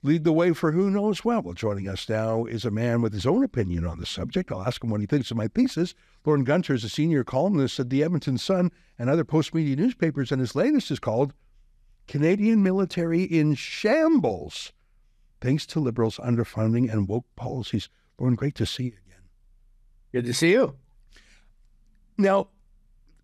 Lead the way for who knows what. Well. well, joining us now is a man with his own opinion on the subject. I'll ask him what he thinks of my thesis. Lauren Gunter is a senior columnist at the Edmonton Sun and other post media newspapers, and his latest is called Canadian Military in Shambles, thanks to liberals underfunding and woke policies. Lauren, great to see you again. Good to see you. Now,